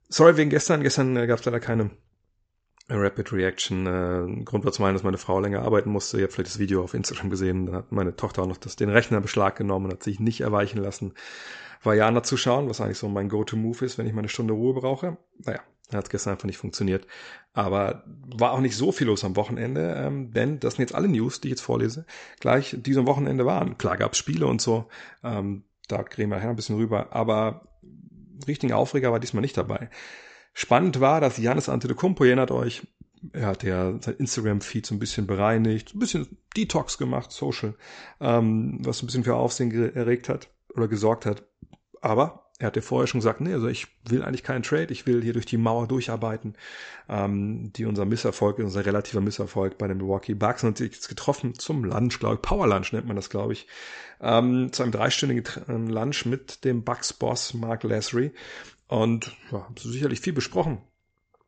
Sorry wegen gestern, gestern äh, gab es leider keine A Rapid Reaction, uh, Grund, war zu meinen, dass meine Frau länger arbeiten musste. Ihr habt vielleicht das Video auf Instagram gesehen, dann hat meine Tochter auch noch das, den Rechner genommen und hat sich nicht erweichen lassen, Vajana zu schauen, was eigentlich so mein Go-To-Move ist, wenn ich meine Stunde Ruhe brauche. Naja, hat gestern einfach nicht funktioniert. Aber war auch nicht so viel los am Wochenende, ähm, denn das sind jetzt alle News, die ich jetzt vorlese, gleich diesem am Wochenende waren. Klar gab es Spiele und so. Ähm, da kriegen wir nachher ein bisschen rüber, aber richtiger Aufreger war diesmal nicht dabei. Spannend war, dass Janis ihr erinnert euch, er hat ja sein Instagram-Feed so ein bisschen bereinigt, ein bisschen Detox gemacht, Social, ähm, was ein bisschen für Aufsehen ge- erregt hat oder gesorgt hat. Aber. Er hatte ja vorher schon gesagt, nee also ich will eigentlich keinen Trade, ich will hier durch die Mauer durcharbeiten, ähm, die unser Misserfolg, unser relativer Misserfolg bei den Milwaukee Bucks und sich jetzt getroffen. Zum Lunch, glaube ich, Power Lunch nennt man das, glaube ich, ähm, zu einem dreistündigen Lunch mit dem Bucks Boss Mark Lassery und ja, haben so sicherlich viel besprochen.